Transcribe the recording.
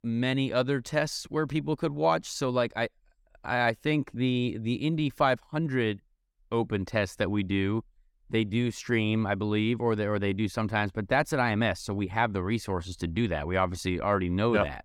many other tests where people could watch. So like I I think the, the Indy five hundred open test that we do. They do stream, I believe, or they or they do sometimes, but that's an IMS, so we have the resources to do that. We obviously already know yep. that.